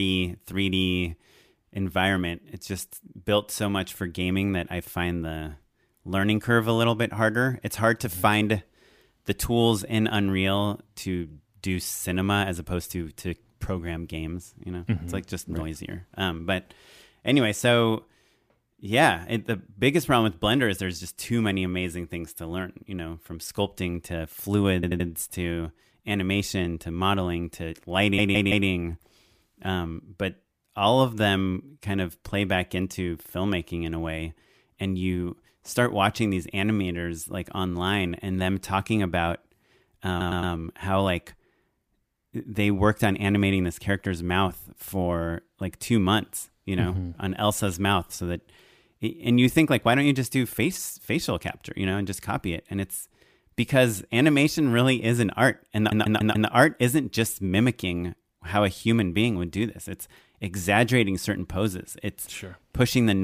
three d environment. It's just built so much for gaming that I find the learning curve a little bit harder. It's hard to find the tools in Unreal to do cinema as opposed to to program games, you know, mm-hmm. it's like just right. noisier, um, but anyway, so. Yeah, it, the biggest problem with Blender is there's just too many amazing things to learn, you know, from sculpting to fluids to animation to modeling to lighting. Um, but all of them kind of play back into filmmaking in a way. And you start watching these animators like online and them talking about um, how like they worked on animating this character's mouth for like two months, you know, mm-hmm. on Elsa's mouth so that. And you think like, why don't you just do face facial capture, you know, and just copy it? And it's because animation really is an art, and the art isn't just mimicking how a human being would do this. It's exaggerating certain poses. It's sure. pushing the